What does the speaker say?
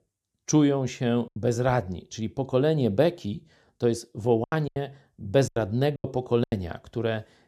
czują się bezradni. Czyli pokolenie Beki to jest wołanie bezradnego pokolenia, które